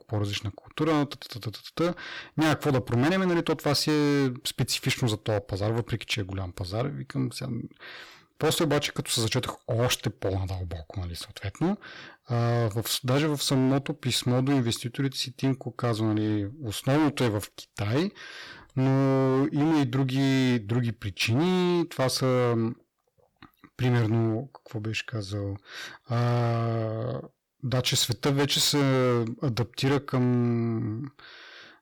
по-различна култура. Някакво да променяме. Нали, то това си е специфично за този пазар, въпреки че е голям пазар. Викам После обаче, като се зачетах още по-надълбоко, нали, съответно, а, в, даже в самото писмо до инвеститорите си Тимко казва, нали, основното е в Китай, но има и други, други причини. Това са примерно, какво беше казал, а, да, че света вече се адаптира към